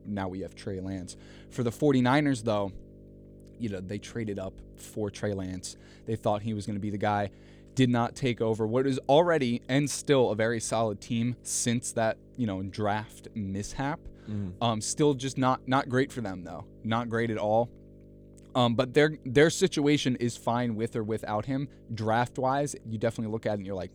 now we have Trey Lance for the 49ers though you know they traded up for Trey Lance they thought he was going to be the guy did not take over what is already and still a very solid team since that, you know, draft mishap. Mm. Um, still just not not great for them though. Not great at all. Um, but their their situation is fine with or without him. Draft-wise, you definitely look at it and you're